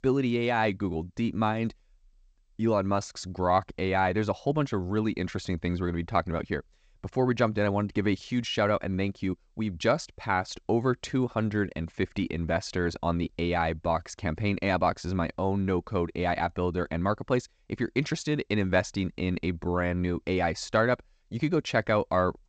AI, Google DeepMind. Elon Musk's Grok AI. There's a whole bunch of really interesting things we're going to be talking about here. Before we jumped in, I wanted to give a huge shout out and thank you. We've just passed over 250 investors on the AI Box campaign. AI Box is my own no code AI app builder and marketplace. If you're interested in investing in a brand new AI startup, you could go check out our